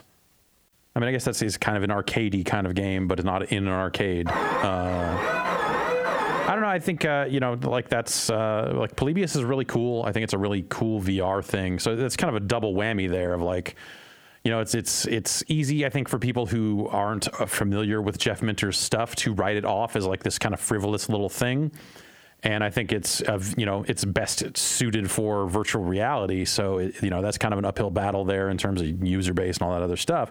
I mean I guess that's is kind of an arcadey kind of game, but it's not in an arcade. Uh I don't know. I think uh, you know, like that's uh, like Polybius is really cool. I think it's a really cool VR thing. So that's kind of a double whammy there of like, you know, it's it's it's easy. I think for people who aren't familiar with Jeff Minter's stuff, to write it off as like this kind of frivolous little thing. And I think it's of uh, you know it's best suited for virtual reality. So it, you know that's kind of an uphill battle there in terms of user base and all that other stuff.